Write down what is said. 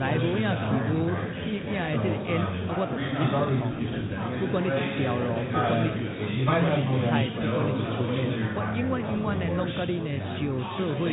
无影去无，影样的这个烟，啊，我著是迄阵风。不管你是道路，不管你是云，不管你是海，不管你是婚姻，我永远永远呢，拢甲。你呢，小智